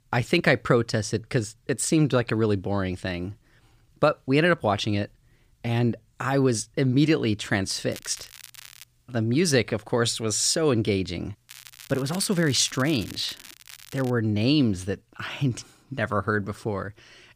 I think I protested because it seemed like a really boring thing, but we ended up watching it and I was immediately transfixed. The music, of course, was so engaging, but it was also very strange. There were names that I'd never heard before